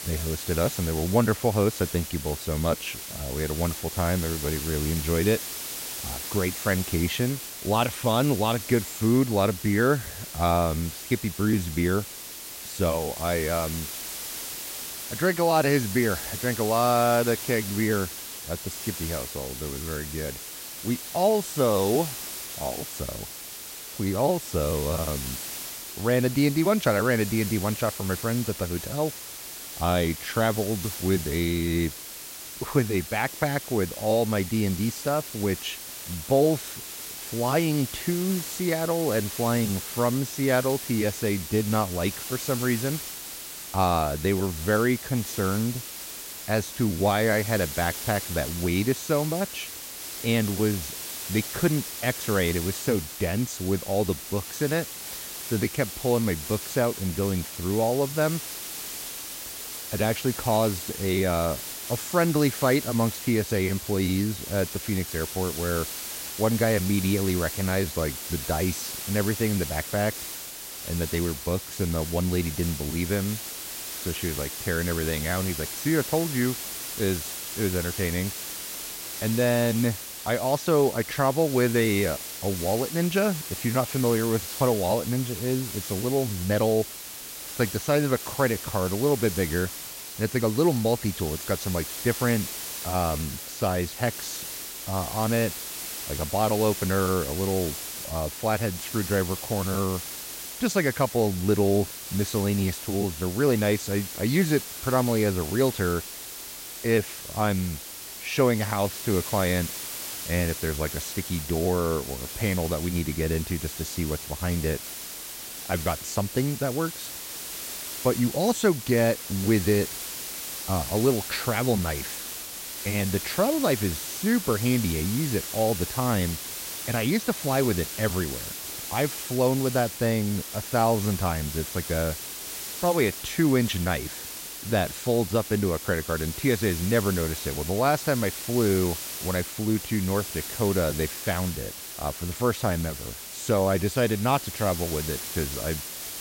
they hosted us and they were wonderful hosts. I so thank you both so much. Uh, we had a wonderful time. Everybody really enjoyed it. Uh, great friendcation. A lot of fun, a lot of good food, a lot of beer. Um, Skippy brews beer. So, I. Um, i drank a lot of his beer i drank a lot of keg beer at the skippy household It was very good we also also we also um, ran a d&d one shot i ran a d&d one shot for my friends at the hotel i traveled with a with a backpack with all my d&d stuff which both flying to seattle and flying from seattle tsa did not like for some reason uh, they were very concerned as to why I had a backpack that weighed so much, and was they couldn't X-ray it. It was so dense with all the books in it, so they kept pulling my books out and going through all of them. It actually caused a uh, a friendly fight amongst TSA employees at the Phoenix airport, where one guy immediately recognized like the dice and everything in the backpack, and that they were books, and the one lady didn't believe him. So she was like tearing everything out. And he's like, see, I told you is it, it was entertaining. And then I also, I travel with a, a wallet Ninja. If you're not familiar with what a wallet Ninja is, it's a little metal. It's like the size of a credit card, a little bit bigger. And it's like a little multi-tool. It's got some like different, um, size hex, uh, on it, like a bottle opener, a little, uh, flathead screwdriver corner just like a couple of little miscellaneous tools they're really nice I, I use it predominantly as a realtor if i'm showing a house to a client and if there's like a sticky door or a panel that we need to get into just to see what's behind it i've got something that works but you also get with it uh, a little travel knife and the travel knife is super handy i use it all the time and i used to fly with it everywhere i've flown with that thing a thousand times it's like a probably a 2 inch knife that folds up into a credit card and tsa has never noticed it well the last time i flew when i flew to north dakota they found it uh, for the first time ever so i decided not to travel with it cuz i